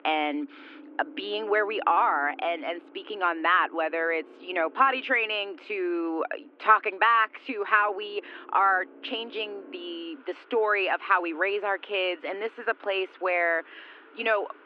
and being where we are and and speaking on that whether it's you know potty training to talking back to how we are changing the the story of how we raise our kids and this is a place where you know